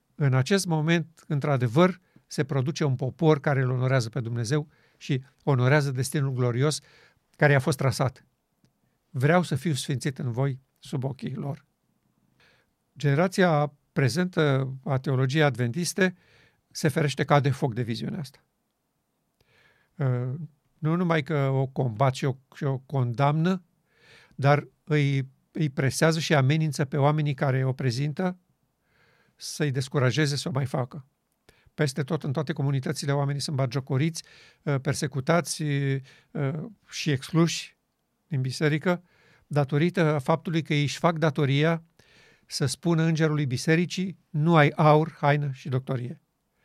în acest moment, într-adevăr, se produce un popor care îl onorează pe Dumnezeu și onorează destinul glorios care a fost trasat. Vreau să fiu sfințit în voi sub ochii lor. Generația prezentă a teologiei adventiste se ferește ca de foc de viziunea asta. Nu numai că o combat și o, și o condamnă, dar îi, îi presează și amenință pe oamenii care o prezintă să-i descurajeze să o mai facă peste tot în toate comunitățile oamenii sunt bagiocoriți, persecutați și excluși din biserică datorită faptului că ei își fac datoria să spună îngerului bisericii nu ai aur, haină și doctorie.